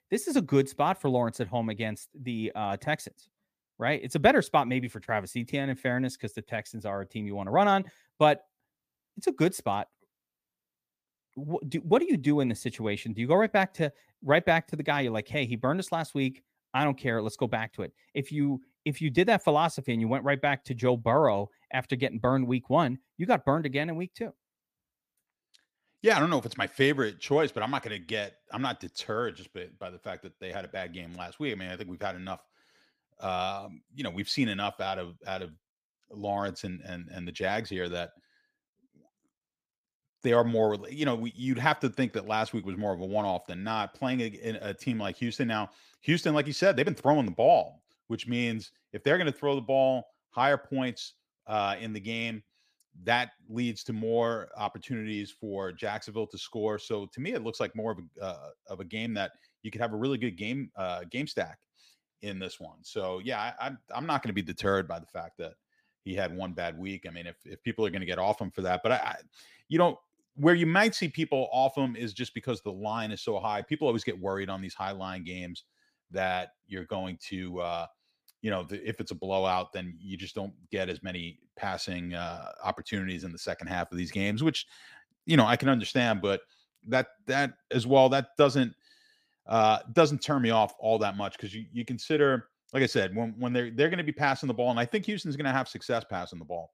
This is a good spot for Lawrence at home against the uh Texans, right? It's a better spot maybe for Travis Etienne, in fairness, because the Texans are a team you want to run on. But it's a good spot. What do, what do you do in this situation? Do you go right back to right back to the guy? You're like, hey, he burned us last week. I don't care. Let's go back to it. If you if you did that philosophy and you went right back to Joe Burrow after getting burned week one, you got burned again in week two. Yeah, I don't know if it's my favorite choice, but I'm not gonna get I'm not deterred just by, by the fact that they had a bad game last week. I mean, I think we've had enough, um, you know, we've seen enough out of out of Lawrence and and and the Jags here that they are more, you know. We, you'd have to think that last week was more of a one-off than not playing a, in a team like Houston. Now, Houston, like you said, they've been throwing the ball, which means if they're going to throw the ball higher points uh, in the game, that leads to more opportunities for Jacksonville to score. So, to me, it looks like more of a uh, of a game that you could have a really good game uh, game stack in this one. So, yeah, I, I'm, I'm not going to be deterred by the fact that he had one bad week. I mean, if if people are going to get off him for that, but I, I you know. Where you might see people off them is just because the line is so high. People always get worried on these high line games that you're going to uh, you know if it's a blowout, then you just don't get as many passing uh, opportunities in the second half of these games, which you know I can understand, but that that as well, that doesn't uh, doesn't turn me off all that much because you you consider, like I said, when when they're they're gonna be passing the ball, and I think Houston's gonna have success passing the ball.